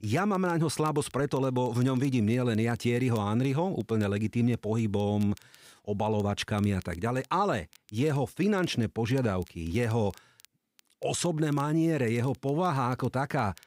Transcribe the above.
Ja mám na ňo slabosť preto, lebo v ňom vidím nie len ja, Thieryho a Anryho, úplne legitímne pohybom, obalovačkami a tak ďalej. Ale jeho finančné požiadavky, jeho osobné maniere, jeho povaha ako taká.